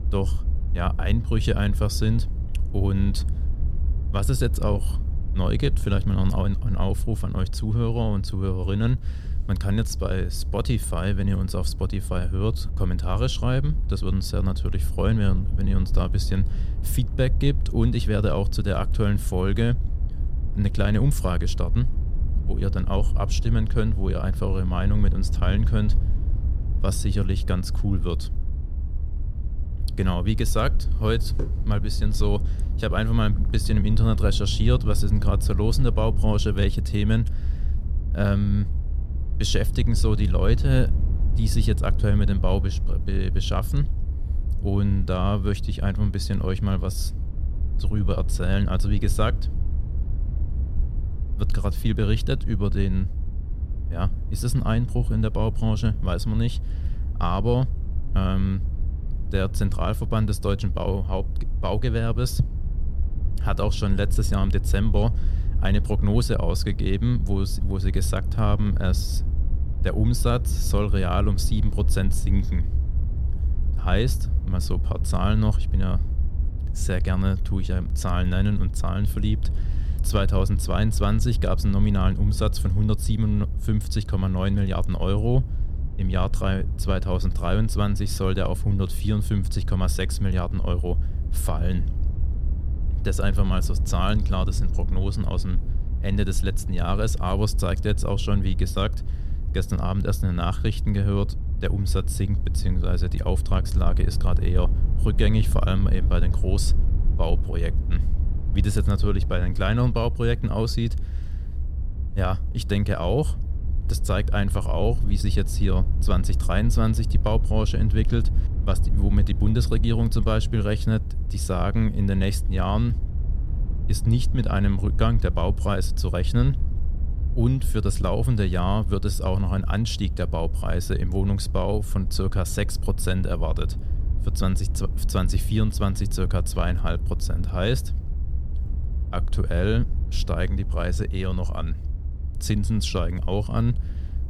doch ja, Einbrüche einfach sind. Und was ist jetzt auch neu gibt, vielleicht mal noch einen Aufruf an euch Zuhörer und Zuhörerinnen. Man kann jetzt bei Spotify, wenn ihr uns auf Spotify hört, Kommentare schreiben. Das würde uns sehr ja natürlich freuen, wenn ihr uns da ein bisschen Feedback gibt. Und ich werde auch zu der aktuellen Folge eine kleine Umfrage starten, wo ihr dann auch abstimmen könnt, wo ihr einfach eure Meinung mit uns teilen könnt, was sicherlich ganz cool wird. Genau, wie gesagt, heute mal ein bisschen so, ich habe einfach mal ein bisschen im Internet recherchiert, was ist denn gerade so los in der Baubranche, welche Themen ähm, beschäftigen so die Leute, die sich jetzt aktuell mit dem Bau besch- beschaffen und da möchte ich einfach ein bisschen euch mal was darüber erzählen. Also wie gesagt, wird gerade viel berichtet über den, ja, ist es ein Einbruch in der Baubranche, weiß man nicht, aber... Ähm, der Zentralverband des Deutschen Bau, Haupt, Baugewerbes hat auch schon letztes Jahr im Dezember eine Prognose ausgegeben, wo sie, wo sie gesagt haben, es, der Umsatz soll real um 7% sinken. Heißt, mal so ein paar Zahlen noch, ich bin ja sehr gerne, tue ich ja Zahlen nennen und Zahlen verliebt. 2022 gab es einen nominalen Umsatz von 157,9 Milliarden Euro. Im Jahr 2023 soll der auf 154,6 Milliarden Euro fallen. Das einfach mal so zahlen. Klar, das sind Prognosen aus dem Ende des letzten Jahres. Aber es zeigt jetzt auch schon, wie gesagt, gestern Abend erst in den Nachrichten gehört, der Umsatz sinkt bzw. die Auftragslage ist gerade eher rückgängig, vor allem eben bei den Großbauprojekten. Wie das jetzt natürlich bei den kleineren Bauprojekten aussieht, ja, ich denke auch. Das zeigt einfach auch, wie sich jetzt hier 2023 die Baubranche entwickelt, was die, womit die Bundesregierung zum Beispiel rechnet. Die sagen, in den nächsten Jahren ist nicht mit einem Rückgang der Baupreise zu rechnen. Und für das laufende Jahr wird es auch noch einen Anstieg der Baupreise im Wohnungsbau von ca. 6% erwartet. Für 20, 2024 ca. 2,5% heißt. Aktuell steigen die Preise eher noch an. Zinsen steigen auch an,